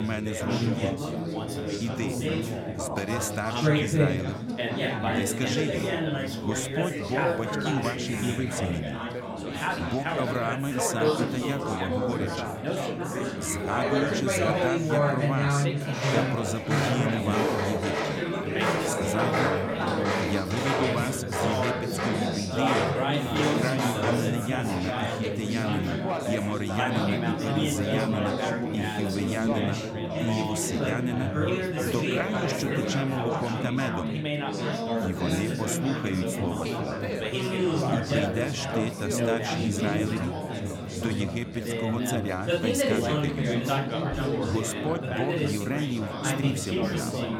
мене з роду в рід. Іди, збери старших Ізраїлевих та й скажи їм: Господь Бог батьків ваших явився мені. Бог Авраама, Ісаака та Якова, говорячи, згадуючи, згадав я про вас та про заподіяне вам у Єгипті. І сказав я: Я виведу вас з єгипетської біди до краю ханеянина, і хітеянина і перізеянина і хівеянина і євусеянина до краю, що тече молоком та медом. І вони послухають слова Твого. І прийдеш ти та старші Ізраїлеві до єгипетського царя, та й скажете йому: Господь Бог Євреїв, стрівся був нам.